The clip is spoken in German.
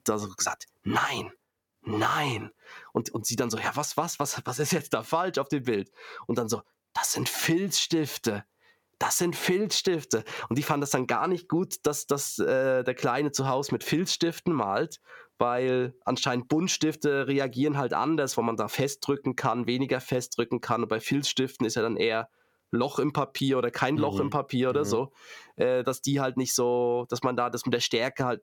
so gesagt, nein, nein. Und, und sie dann so, ja, was, was, was, was, ist jetzt da falsch auf dem Bild? Und dann so, das sind Filzstifte, das sind Filzstifte. Und die fand es dann gar nicht gut, dass, dass äh, der Kleine zu Hause mit Filzstiften malt. Weil anscheinend Buntstifte reagieren halt anders, wo man da festdrücken kann, weniger festdrücken kann. Und bei Filzstiften ist ja dann eher Loch im Papier oder kein Loch mhm. im Papier oder mhm. so, äh, dass die halt nicht so, dass man da das mit der Stärke halt